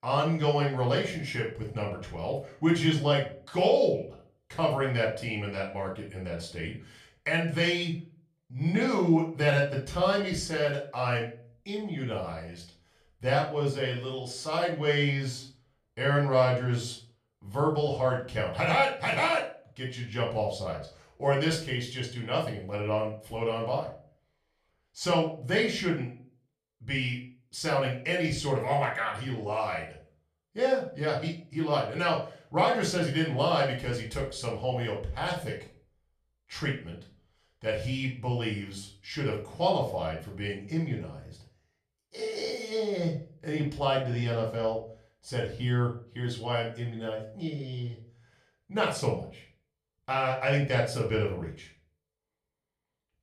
ongoing relationship with number twelve, which is like gold covering that team in that market in that state, and they knew that at the time he said, "I'm immunized," that was a little sideways, Aaron Rodgers. Verbal hard count. Hut, hut, hut, hut, get you to jump off sides. Or in this case, just do nothing and let it on float on by. So they shouldn't be sounding any sort of, oh my God, he lied. Yeah, yeah, he he lied. And now Rogers says he didn't lie because he took some homeopathic treatment that he believes should have qualified for being immunized. Eh, and he applied to the NFL. Said, here, here's why I'm immunized. Yeah. Not so much. Uh, I think that's a bit of a reach.